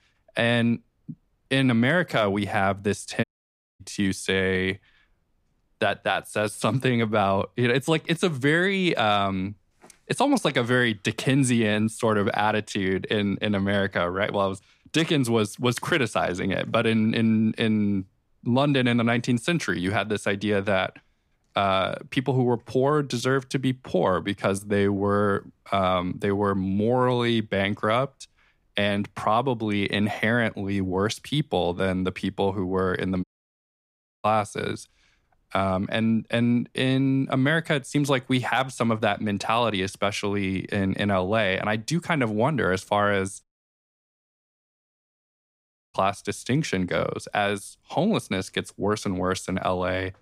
And in America, we have this tendency to say, that that says something about you it's like it's a very um, it's almost like a very Dickensian sort of attitude in in America right? Well, I was, Dickens was was criticizing it, but in in in London in the nineteenth century, you had this idea that uh, people who were poor deserved to be poor because they were um, they were morally bankrupt and probably inherently worse people than the people who were in the classes. Um, and, and in america it seems like we have some of that mentality especially in, in la and i do kind of wonder as far as underclass distinction goes as homelessness gets worse and worse in la